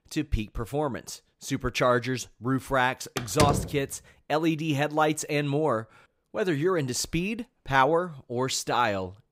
to peak performance. Superchargers, roof racks, exhaust kits, LED headlights, and more. Whether you're into speed, power, or style,